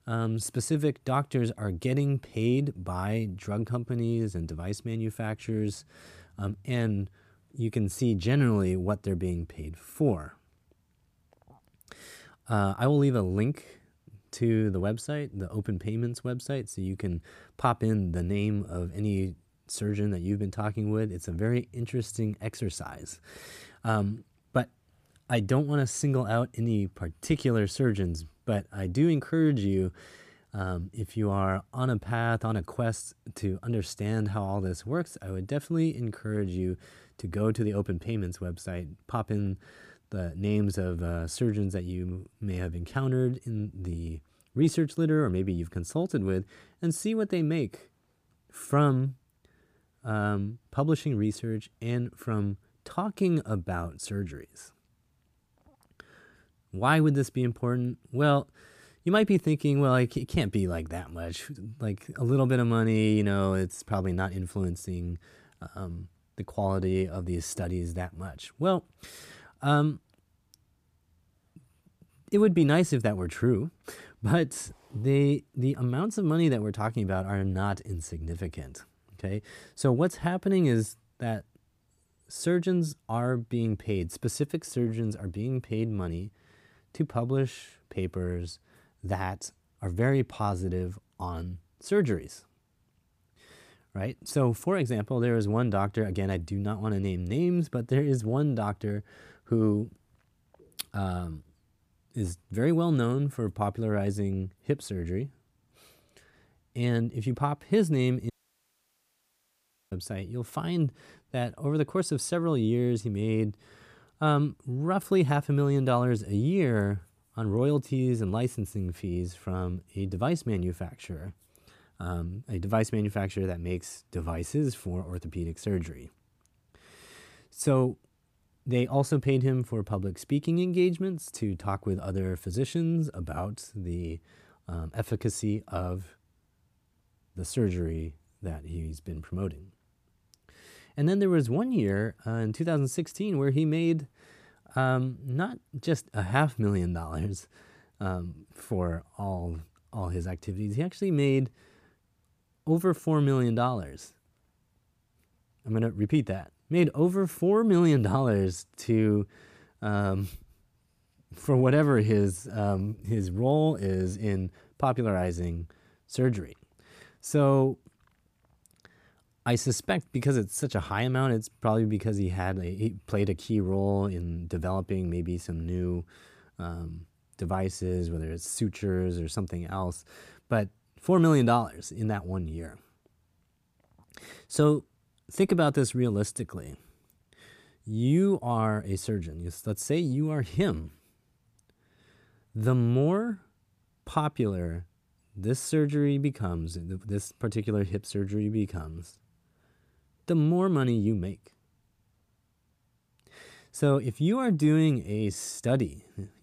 specific doctors are getting paid by drug companies and device manufacturers, um, and you can see generally what they're being paid for. Uh, I will leave a link to the website, the Open Payments website, so you can pop in the name of any surgeon that you've been talking with. It's a very interesting exercise, um, but I don't want to single out any particular surgeons. But I do encourage you, um, if you are on a path, on a quest to understand how all this works, I would definitely encourage you to go to the Open Payments website, pop in the names of uh, surgeons that you may have encountered in the research litter, or maybe you've consulted with, and see what they make from um, publishing research and from talking about surgeries. Why would this be important? Well, you might be thinking, well, it can't be like that much. Like a little bit of money, you know, it's probably not influencing um, the quality of these studies that much. Well, um, it would be nice if that were true, but the, the amounts of money that we're talking about are not insignificant. Okay. So what's happening is that surgeons are being paid, specific surgeons are being paid money. To publish papers that are very positive on surgeries. Right? So, for example, there is one doctor, again, I do not want to name names, but there is one doctor who um, is very well known for popularizing hip surgery. And if you pop his name website, you'll find that over the course of several years, he made um, roughly half a million dollars a year on royalties and licensing fees from a device manufacturer, um, a device manufacturer that makes devices for orthopedic surgery. So they also paid him for public speaking engagements to talk with other physicians about the um, efficacy of the surgery that he's been promoting. And then there was one year uh, in 2016 where he made um, not just a half million dollars um, for all all his activities. He actually made over four million dollars. I'm gonna repeat that. Made over four million dollars to um, for whatever his um, his role is in popularizing surgery. So. I suspect because it's such a high amount it's probably because he had a, he played a key role in developing maybe some new um, devices, whether it's sutures or something else but four million dollars in that one year. So think about this realistically. you are a surgeon let's say you are him. The more popular this surgery becomes this particular hip surgery becomes. The more money you make. So, if you are doing a study,